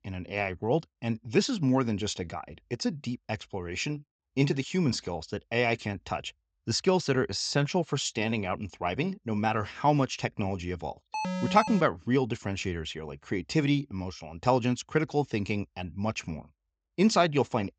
in an AI World. And this is more than just a guide. It's a deep exploration into the human skills that AI can't touch, the skills that are essential for standing out and thriving, no matter how much technology evolves. We're talking about real differentiators here like creativity, emotional intelligence, critical thinking, and much more. Inside, you'll find